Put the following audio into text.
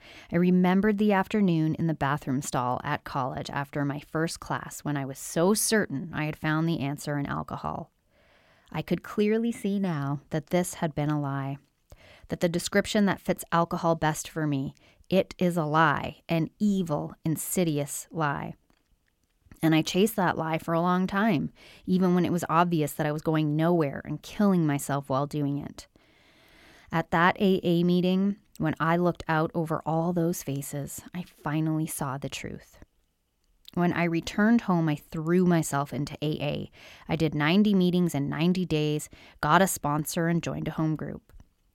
I remembered the afternoon in the bathroom stall at college after my first class when I was so certain I had found the answer in alcohol. I could clearly see now that this had been a lie that the description that fits alcohol best for me it is a lie an evil insidious lie and i chased that lie for a long time even when it was obvious that i was going nowhere and killing myself while doing it at that aa meeting when i looked out over all those faces i finally saw the truth when i returned home i threw myself into aa i did 90 meetings in 90 days got a sponsor and joined a home group